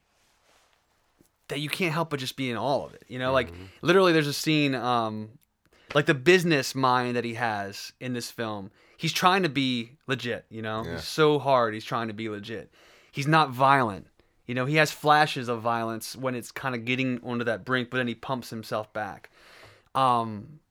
that you can't help but just be in all of it you know like mm-hmm. literally there's a scene, um, like the business mind that he has in this film. He's trying to be legit, you know. Yeah. He's so hard. He's trying to be legit. He's not violent, you know. He has flashes of violence when it's kind of getting onto that brink, but then he pumps himself back. Um,